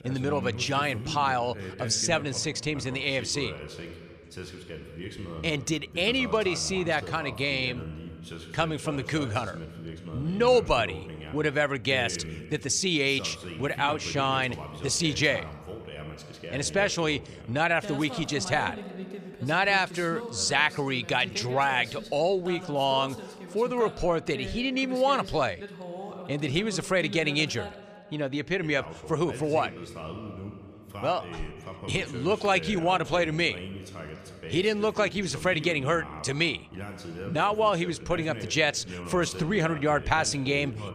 in the middle of a giant pile of seven and six teams in the AFC. And did anybody see that kind of game coming from the Koog Hunter? Nobody would have ever guessed that the CH would outshine the CJ and especially not after the week he just had not after zachary got dragged all week long for the report that he didn't even want to play and that he was afraid of getting injured you know the epitome of for who for what well it looked like he wanted to play to me he didn't look like he was afraid of getting hurt to me not while he was putting up the jets for his 300 yard passing game